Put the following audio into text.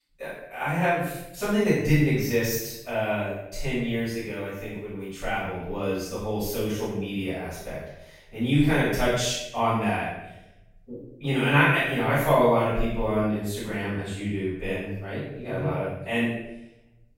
I have something that didn't exist uh, ten years ago. I think when we traveled was the whole social media aspect, and you kind of touch on that. You know, and I you know I follow a lot of people on Instagram as you do, Ben. Right? You got mm-hmm. a lot of and.